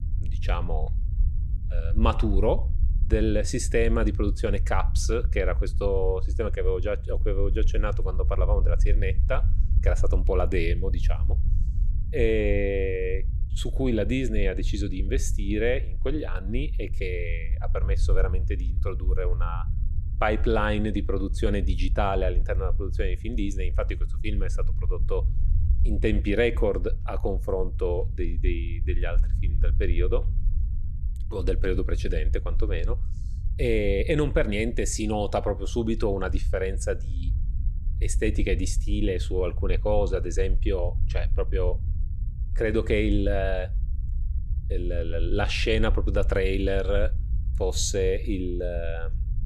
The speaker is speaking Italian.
diciamo eh, maturo del sistema di produzione CAPS che era questo sistema che avevo già, a cui avevo già accennato quando parlavamo della sirenetta che era stata un po' la demo diciamo e su cui la Disney ha deciso di investire in quegli anni e che ha permesso veramente di introdurre una pipeline di produzione digitale all'interno della produzione di film Disney infatti questo film è stato prodotto in tempi record a confronto dei, dei, degli altri film del periodo o del periodo precedente, quantomeno, e, e non per niente si nota proprio subito una differenza di estetica e di stile su alcune cose. Ad esempio, cioè, proprio credo che il, il la scena proprio da trailer fosse il